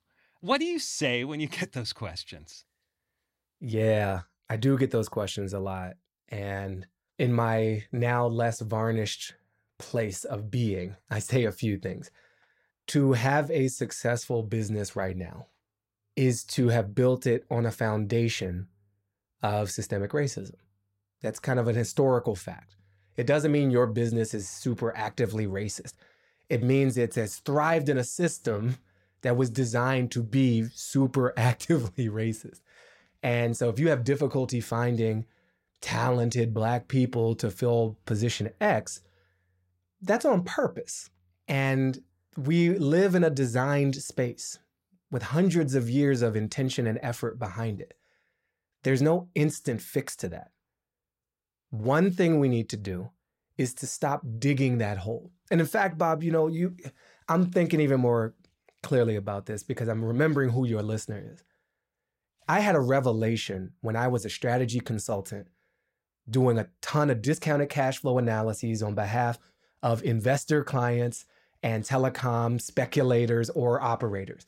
What do you say when you get those questions? Yeah, I do get those questions a lot. And in my now less varnished place of being, I say a few things. To have a successful business right now is to have built it on a foundation of systemic racism. That's kind of an historical fact. It doesn't mean your business is super actively racist. It means it has thrived in a system that was designed to be super actively racist. And so, if you have difficulty finding talented Black people to fill position X, that's on purpose. And we live in a designed space with hundreds of years of intention and effort behind it. There's no instant fix to that. One thing we need to do is to stop digging that hole. And in fact, Bob, you know, you I'm thinking even more clearly about this because I'm remembering who your listener is. I had a revelation when I was a strategy consultant doing a ton of discounted cash flow analyses on behalf of investor clients and telecom speculators or operators.